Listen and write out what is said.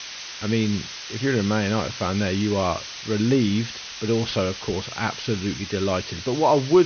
I mean,. If you're a Man United fan, there you are relieved, but also, of course, absolutely delighted. But what I